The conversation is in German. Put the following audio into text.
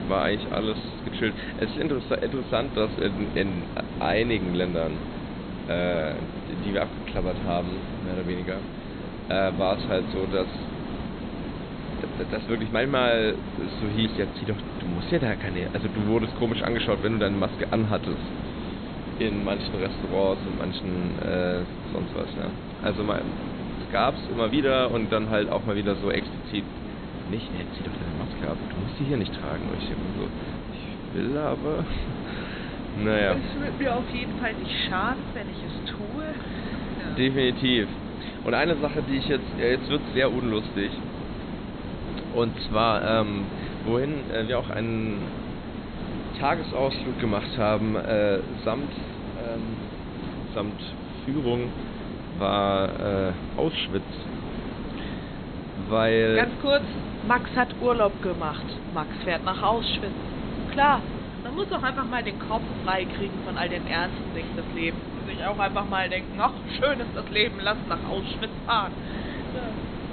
war eigentlich alles gechillt. Es ist inter- interessant, dass in, in einigen Ländern, äh, die, die wir abgeklappert haben, mehr oder weniger, äh, war es halt so, dass. Das wirklich manchmal so hieß, ja, zieh doch, du musst ja da keine, also du wurdest komisch angeschaut, wenn du deine Maske anhattest. In manchen Restaurants und manchen, äh, sonst was, ja. Also, das gab es immer wieder und dann halt auch mal wieder so explizit, nicht, ne, zieh doch deine Maske ab, du musst sie hier nicht tragen. Und ich immer so, ich will aber. naja. Es wird mir auf jeden Fall nicht schaden, wenn ich es tue. Ja. Definitiv. Und eine Sache, die ich jetzt, jetzt wird sehr unlustig. Und zwar, ähm, wohin äh, wir auch einen Tagesausflug gemacht haben, äh, samt, ähm, samt Führung war äh, Auschwitz. Weil. Ganz kurz, Max hat Urlaub gemacht. Max fährt nach Auschwitz. Klar, man muss auch einfach mal den Kopf frei kriegen von all den ernsten Dingen des Lebens und sich auch einfach mal denken, ach, schön ist das Leben, lasst nach Auschwitz fahren. Da.